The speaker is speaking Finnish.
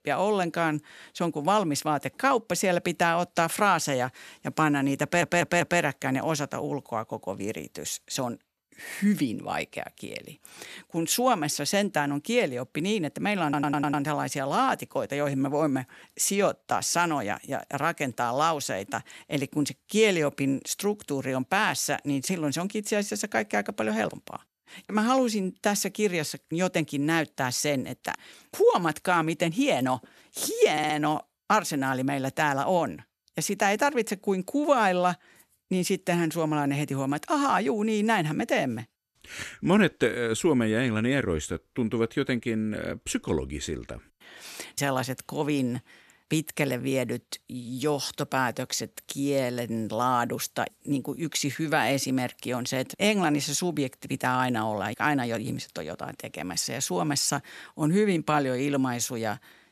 ollenkaan, se on kuin valmis vaatekauppa. Siellä pitää ottaa fraaseja ja panna niitä peräkkäin ja osata ulkoa koko viritys. Se on hyvin vaikea kieli. Kun Suomessa sentään on kielioppi niin, että meillä on tällaisia laatikoita, joihin me voimme sijoittaa sanoja ja rakentaa lauseita. Eli kun se kieliopin struktuuri on päässä, niin silloin se on itse asiassa kaikki aika paljon helpompaa. Ja mä halusin tässä kirjassa jotenkin näyttää sen, että huomatkaa, miten hieno, hieno arsenaali meillä täällä on. Ja sitä ei tarvitse kuin kuvailla, niin sittenhän suomalainen heti huomaa, että ahaa, juu, niin näinhän me teemme. Monet Suomen ja Englannin eroista tuntuvat jotenkin psykologisilta. Sellaiset kovin pitkälle viedyt johtopäätökset kielen laadusta. Niin kuin yksi hyvä esimerkki on se, että Englannissa subjekti pitää aina olla, aina jo ihmiset on jotain tekemässä. Ja Suomessa on hyvin paljon ilmaisuja,